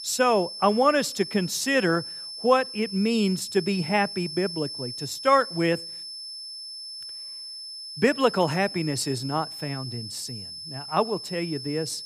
So I want us to consider. What it means to be happy biblically. To start with, biblical happiness is not found in sin. Now, I will tell you this